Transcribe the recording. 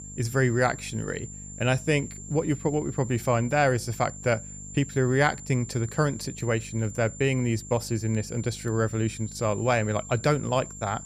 is very reactionary. And I think what, you, what we probably find there is the fact that people are reacting to the current situation of there being these bosses in this industrial revolution style way. And we're like, I don't like that.